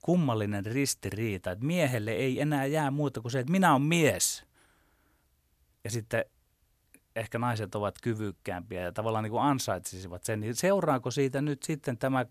kummallinen ristiriita, että miehelle ei enää jää muuta kuin se, että minä olen mies ja sitten ehkä naiset ovat kyvykkäämpiä ja tavallaan niin kuin ansaitsisivat sen, niin seuraako siitä nyt sitten tämä,